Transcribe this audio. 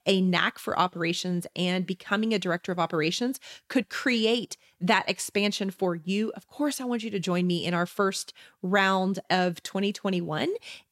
a knack for operations and becoming a director of operations could create that expansion for you. Of course, I want you to join me in our first round of 2021